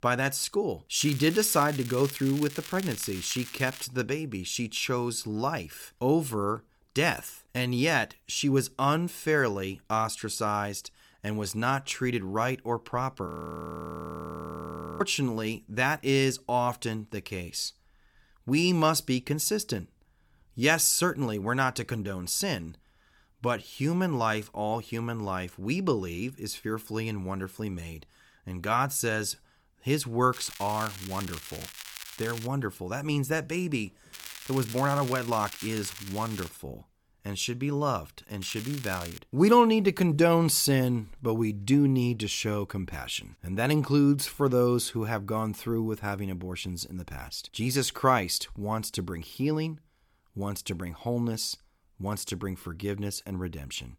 By that school. She did decide to go through with the pregnancy. She kept the baby. She chose life over death. And yet, she was unfairly ostracized and was not treated right or proper unfortunately, that is often the case. We must be consistent. Yes, certainly, we're not to condone sin, but human life, all human life, we believe, is fearfully and wonderfully made. And God says, his works are wonderful. They're wonderful. That means that baby that was born out of wedlock is wonderful and should be loved and should be valued. We don't need to condone sin, but we do need to show compassion. And that includes for those who have gone through with having abortions in the past. Jesus Christ wants to bring healing, wants to bring wholeness, wants to bring forgiveness and redemption.